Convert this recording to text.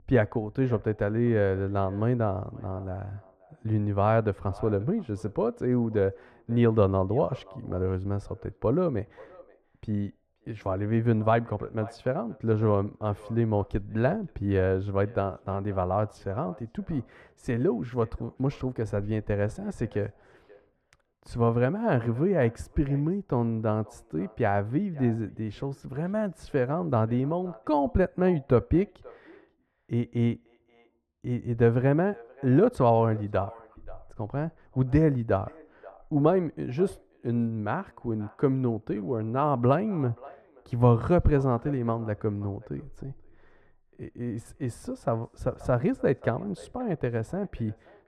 Puis à côté, je vais peut-être aller euh, le lendemain dans, dans la, l'univers de François Lemay, je sais pas, tu sais, ou de Neil Donald Walsh, qui malheureusement ne sera peut-être pas là, mais. Puis, et je vais aller vivre une vibe complètement différente. Puis là, je vais enfiler mon kit blanc, puis euh, je vais être dans, dans des valeurs différentes et tout. Puis c'est là où je vois trouver... Moi, je trouve que ça devient intéressant. C'est que tu vas vraiment arriver à exprimer ton identité, puis à vivre des, des choses vraiment différentes dans des mondes complètement utopiques. Et, et, et de vraiment. Là, tu vas avoir un leader. Tu comprends? Ou des leaders. Ou même juste une marque ou une communauté ou un emblème qui va représenter les membres de la communauté. Tu sais. Et, et, et ça, ça, ça, ça risque d'être quand même super intéressant puis